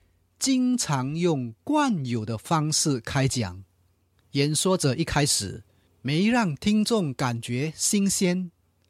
，经常用惯有的方式开讲，演说者一开始没让听众感觉新鲜